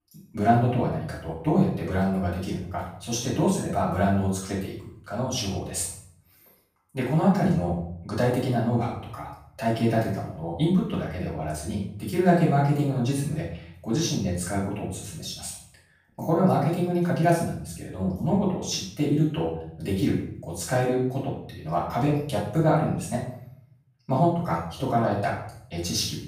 ブランドとは何かと、どうやってブランドができるのか、そしてどうすればブランドを作れていくかの手法です。でこのあたりの具体的なノウハウとか体系立てたものをインプットだけで終わらずにできるだけマーケティングの実務でご自身で使うことをお勧めします。これはマーケティングに限らずなんですけれども物事を知っているとできる、使えることっていうのは壁、ギャップがあるんですね。まあ、本とか人から得た知識